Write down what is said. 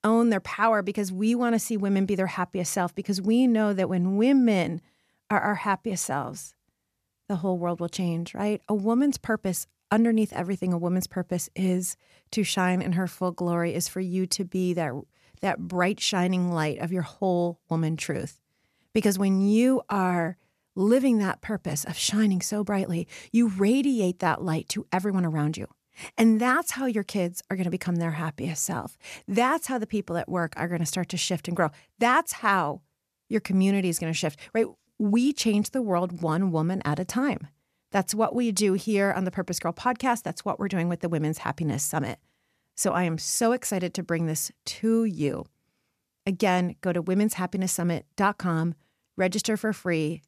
own their power, because we want to see women be their happiest self, because we know that when women are our happiest selves, the whole world will change, right? A woman's purpose, underneath everything, a woman's purpose is to shine in her full glory, is for you to be that, that bright, shining light of your whole woman truth. Because when you are living that purpose of shining so brightly, you radiate that light to everyone around you. And that's how your kids are gonna become their happiest self. That's how the people at work are gonna to start to shift and grow. That's how your community is gonna shift. Right. We change the world one woman at a time. That's what we do here on the Purpose Girl podcast. That's what we're doing with the Women's Happiness Summit. So I am so excited to bring this to you. Again, go to women's happiness summit.com, register for free,